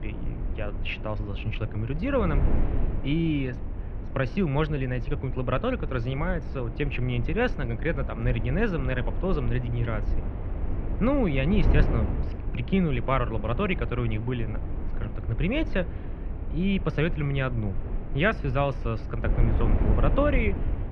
я считался достаточно человеком эрудированным, и спросил, можно ли найти какую-нибудь лабораторию, которая занимается вот тем, чем мне интересно, конкретно там нейрогенезом, нейропоптозом, нейродегенерациями. Ну, и они, естественно, прикинули пару лабораторий, которые у них были, на, скажем так, на примете, и посоветовали мне одну. Я связался с контактным лицом этой лаборатории,